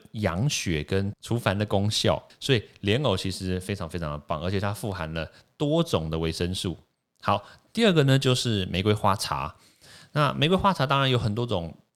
养血跟除烦的功效，所以莲藕其实非常非常的棒，而且它富含了多种的维生素。好，第二个呢就是玫瑰花茶，那玫瑰花茶当然有很多种